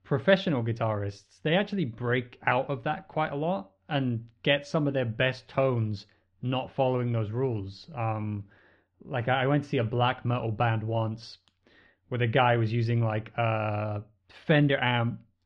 professional guitarists, they actually break out of that quite a lot and get some of their best tones not following those rules um like i went to see a black metal band once where the guy was using like a fender amp